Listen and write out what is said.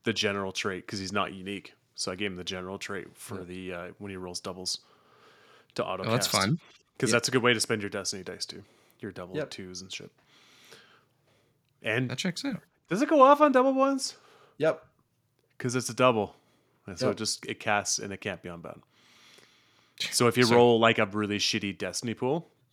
the general trait because he's not unique, so I gave him the general trait for yep. the uh, when he rolls doubles to auto. Oh, that's fun. because yep. that's a good way to spend your destiny dice too. Your double yep. twos and shit. And that checks out. Does it go off on double ones? Yep, because it's a double, and so yep. it just it casts and it can't be unbound. So if you so, roll like a really shitty destiny pool,